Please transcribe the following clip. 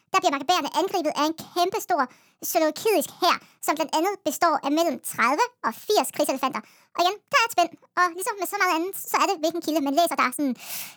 der bliver Makabæerne angrebet af en kæmpestor seleukidisk hær, som blandt andet består af mellem 30 og 80 krigselefanter. Og igen, der er et spænd, og ligesom med så meget andet, så er det, hvilken kilde man læser, der sådan